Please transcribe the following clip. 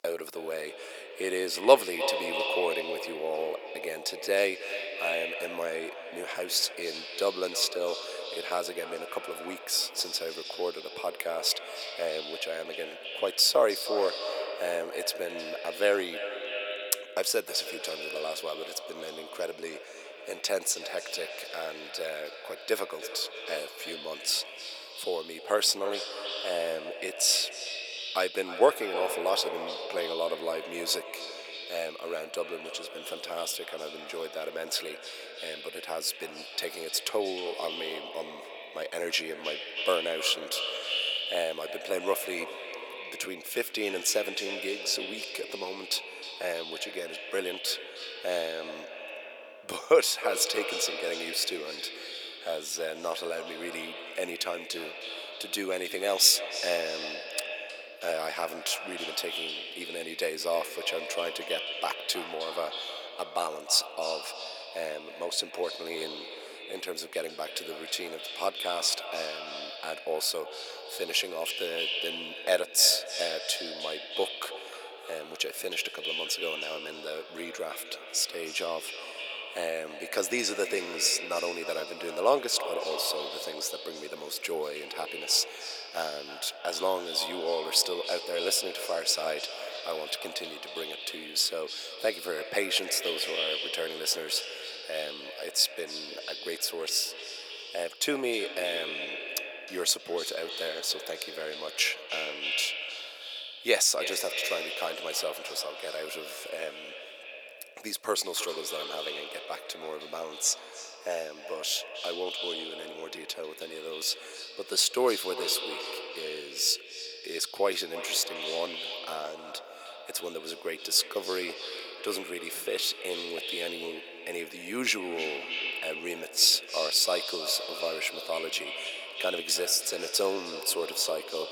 out of the way. It is lovely to be recording with you all again today. I am in my new house in Dublin still. It has again been a couple of weeks since I've recorded a podcast, um, which I am again quite sorry for. Um, it's been a very, I've said this a few times in the last while, but it's been an incredibly intense and hectic and uh, quite difficult uh, few months for me personally. Um, it's. I've been working an awful lot. I've been playing a lot of live music um, around Dublin, which has been fantastic, and I've enjoyed that immensely. Um, but it has been taking its toll on me, on my energy, and my burnout. And um, I've been playing roughly between fifteen and seventeen gigs a week at the moment, um, which again is brilliant, um, but has taken some getting used to, and has uh, not allowed me really any time to to do anything else. Um, uh, I haven't really been taking even any days off, which I'm trying to get back to more of a, a balance of, um. Most importantly, in in terms of getting back to the routine of the podcast, um, and also finishing off the the edits uh, to my book, um, which I finished a couple of months ago, and now I'm in the redraft stage of, um, because these are the things not only that I've been doing the longest, but also the things that bring me the most joy and happiness. And as long as you all are still out there listening to Fireside, I want to continue to bring it to you. So thank you for your patience, those who are returning listeners. Um, it's been a great source uh, to me, um, your support out there. So thank you very much. And yes, I just have to try and be kind to myself until I'll get out of um, these personal struggles that I'm having and get back to more of a balance. Um, but I won't bore you in any more detail with any of those. But the story for this week is is quite an interesting one. And it's one that was a great discovery. Doesn't really fit in with the any, any of the usual uh, remits or cycles of Irish mythology. Kind of exists in its own sort of cycle,